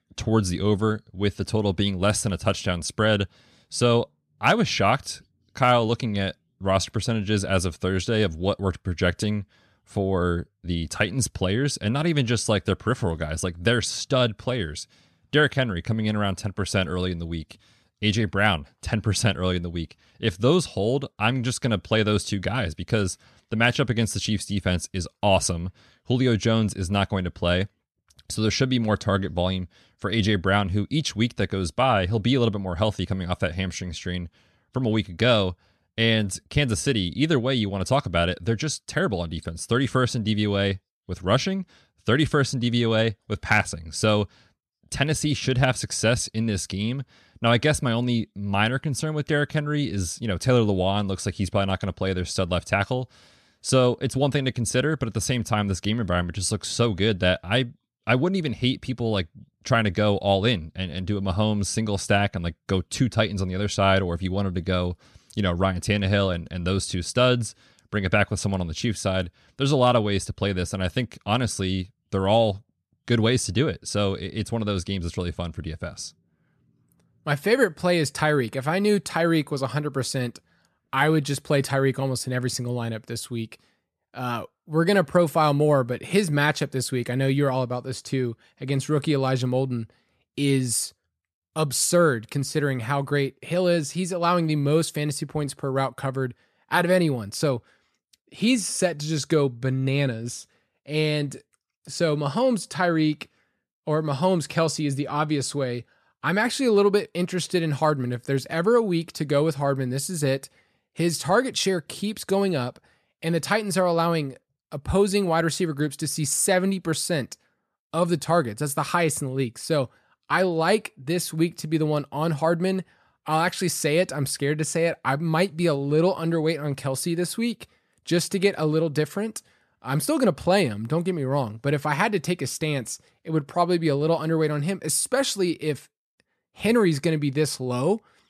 towards the over, with the total being less than a touchdown spread. So I was shocked, Kyle, looking at roster percentages as of Thursday of what we're projecting for the Titans players and not even just like their peripheral guys, like their stud players. Derrick Henry coming in around 10% early in the week, AJ Brown 10% early in the week. If those hold, I'm just going to play those two guys because the matchup against the Chiefs defense is awesome. Julio Jones is not going to play. So there should be more target volume for AJ Brown, who each week that goes by, he'll be a little bit more healthy coming off that hamstring strain from a week ago. And Kansas City, either way you want to talk about it, they're just terrible on defense. Thirty first in DVOA with rushing, thirty first in DVOA with passing. So Tennessee should have success in this game. Now, I guess my only minor concern with Derrick Henry is you know Taylor Lewan looks like he's probably not going to play their stud left tackle. So it's one thing to consider, but at the same time, this game environment just looks so good that I. I wouldn't even hate people like trying to go all in and, and do a Mahomes single stack and like go two Titans on the other side, or if you wanted to go, you know, Ryan Tannehill and, and those two studs, bring it back with someone on the Chiefs side. There's a lot of ways to play this, and I think honestly, they're all good ways to do it. So it's one of those games that's really fun for DFS. My favorite play is Tyreek. If I knew Tyreek was a hundred percent, I would just play Tyreek almost in every single lineup this week. Uh we're going to profile more, but his matchup this week, I know you're all about this too, against rookie Elijah Molden is absurd considering how great Hill is. He's allowing the most fantasy points per route covered out of anyone. So he's set to just go bananas. And so Mahomes, Tyreek, or Mahomes, Kelsey is the obvious way. I'm actually a little bit interested in Hardman. If there's ever a week to go with Hardman, this is it. His target share keeps going up, and the Titans are allowing opposing wide receiver groups to see 70% of the targets. That's the highest in the league. So, I like this week to be the one on Hardman. I'll actually say it, I'm scared to say it. I might be a little underweight on Kelsey this week just to get a little different. I'm still going to play him, don't get me wrong. But if I had to take a stance, it would probably be a little underweight on him, especially if Henry's going to be this low.